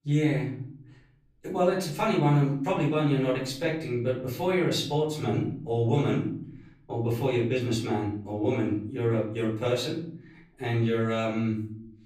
Yeah. Well, it's a funny one and probably one you're not expecting, but before you're a sportsman or woman, or before you're a businessman or woman, you're a you're a person and your um